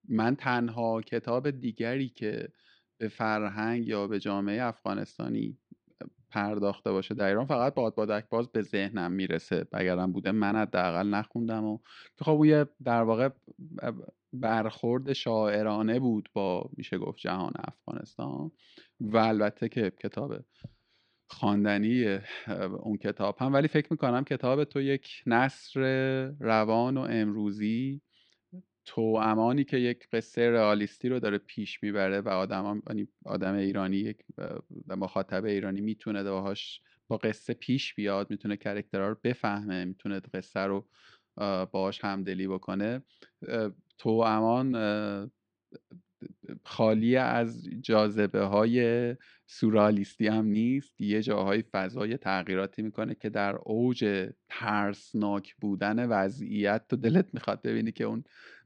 من تنها کتاب دیگری که به فرهنگ یا به جامعه افغانستانی پرداخته باشه در ایران فقط باد باد باز به ذهنم میرسه اگرم بوده من حداقل نخوندم و که خب در واقع ب... برخورد شاعرانه بود با میشه گفت جهان افغانستان و البته که کتاب خواندنی اون کتاب هم ولی فکر میکنم کتاب تو یک نصر روان و امروزی تو امانی که یک قصه رالیستی رو داره پیش میبره و آدم, آدم ایرانی یک مخاطب ایرانی میتونه باهاش با قصه پیش بیاد میتونه کرکترها رو بفهمه میتونه قصه رو باهاش همدلی بکنه تو امان خالی از جاذبه های سورالیستی هم نیست یه جاهای فضای تغییراتی میکنه که در اوج ترسناک بودن وضعیت تو دلت میخواد ببینی که اون